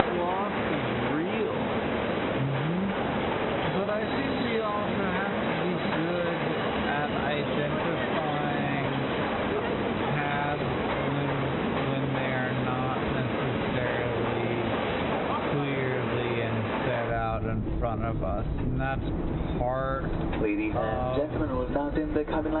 loss is real. Mm-hmm. But I think we also have to be good at identifying paths when when they are not necessarily clearly and set out in front of us, and that's part of